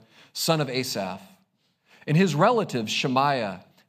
son of Asaph, and his relatives Shemaiah,